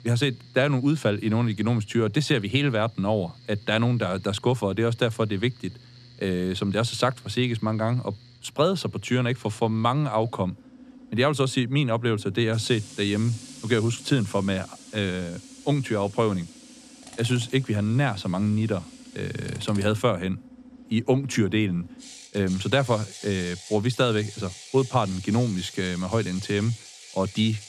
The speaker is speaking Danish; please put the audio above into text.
vi har set, der er nogle udfald i nogle af de genomiske tyrer, og det ser vi hele verden over, at der er nogen, der, er, der er skuffer, og det er også derfor, det er vigtigt, øh, som det også er sagt for CK's mange gange, at sprede sig på tyrene, ikke for for mange afkom. Men jeg vil så også sige, min oplevelse af det, jeg har set derhjemme, nu kan jeg huske tiden for med øh, ungtyr-afprøvning, jeg synes ikke, vi har nær så mange nitter, øh, som vi havde førhen i ungtyr-delen. Øh, så derfor øh, bruger vi stadigvæk altså, hovedparten genomisk øh, med højt NTM, og de